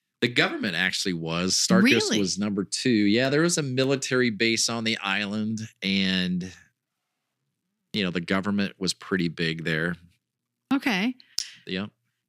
the government actually was sarkis really? was number two yeah there was a military base on the island and you know the government was pretty big there Okay. Yeah.